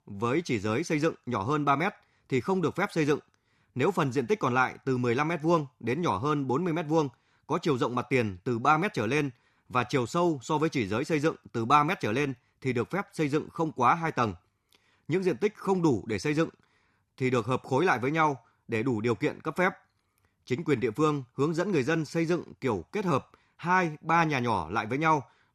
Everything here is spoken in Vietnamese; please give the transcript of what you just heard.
với chỉ giới xây dựng nhỏ hơn 3 m thì không được phép xây dựng. Nếu phần diện tích còn lại từ 15 m2 đến nhỏ hơn 40 m2 có chiều rộng mặt tiền từ 3 m trở lên và chiều sâu so với chỉ giới xây dựng từ 3 m trở lên thì được phép xây dựng không quá 2 tầng. Những diện tích không đủ để xây dựng thì được hợp khối lại với nhau để đủ điều kiện cấp phép chính quyền địa phương hướng dẫn người dân xây dựng kiểu kết hợp hai ba nhà nhỏ lại với nhau